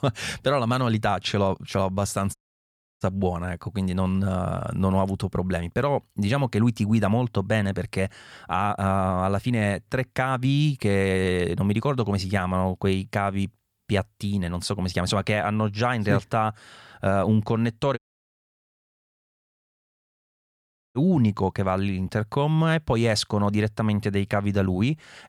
però la manualità ce l'ho, ce l'ho abbastanza buona, ecco, quindi non, uh, non ho avuto problemi. Però diciamo che lui ti guida molto bene perché ha uh, alla fine tre cavi che non mi ricordo come si chiamano quei cavi piattine, non so come si chiama, insomma che hanno già in realtà uh, un connettore unico che va all'intercom e poi escono direttamente dei cavi da lui